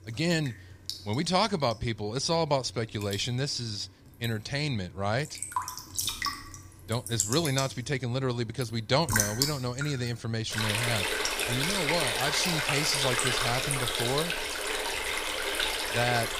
Again, when we talk about people, it's all about speculation. This is entertainment, right? Don't it's really not to be taken literally because we don't know. We don't know any of the information they have. And you know what? I've seen cases like this happen before that